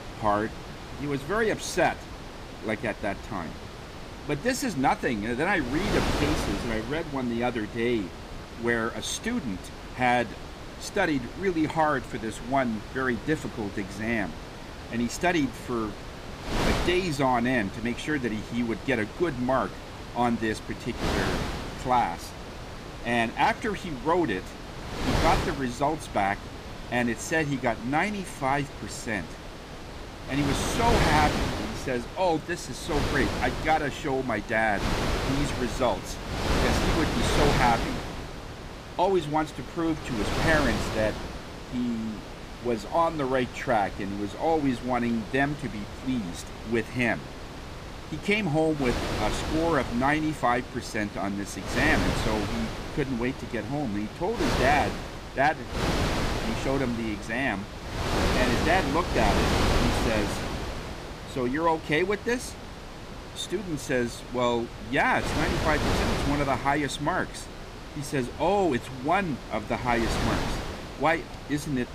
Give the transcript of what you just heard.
part he was very upset like at that time but this is nothing. And then I read of cases, and I read one the other day where a student had studied really hard for this one very difficult exam. And he studied for like days on end to make sure that he, he would get a good mark on this particular class. And after he wrote it, he got the results back, and it said he got 95%. And he was so happy. And he says, Oh, this is so great. I got to show my dad these results because he would be so happy. Always wants to prove to his parents that he was on the right track and he was always wanting them to be pleased with him. He came home with a score of 95% on this exam. And so he couldn't wait to get home. And he told his dad, Dad, and he showed him the exam. And his dad looked at it and he says, So you're okay with this? The student says, Well, yeah, it's 95%. It's one of the highest marks. He says, Oh, it's one of the highest marks. Why isn't it